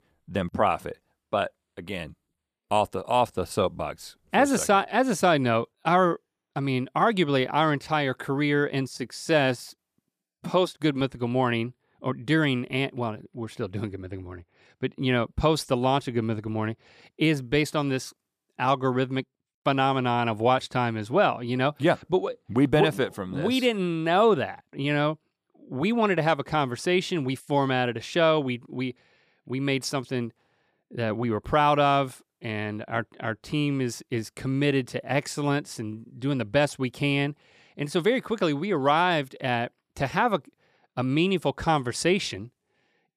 than profit but again off the, off the soapbox as a, a si- as a side note our i mean arguably our entire career and success post good mythical morning or during and well, we're still doing Good Mythical Morning, but you know, post the launch of Good Mythical Morning, is based on this algorithmic phenomenon of watch time as well. You know, yeah. But w- we benefit w- from this. We didn't know that. You know, we wanted to have a conversation. We formatted a show. We we we made something that we were proud of, and our our team is is committed to excellence and doing the best we can. And so very quickly we arrived at to have a a meaningful conversation